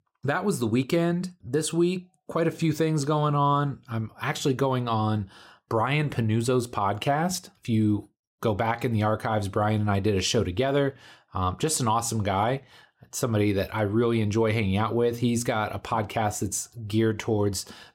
that was the weekend. This week, quite a few things going on. I'm actually going on Brian Panuzzo's podcast. If you go back in the archives, Brian and I did a show together. Um, just an awesome guy somebody that i really enjoy hanging out with he's got a podcast that's geared towards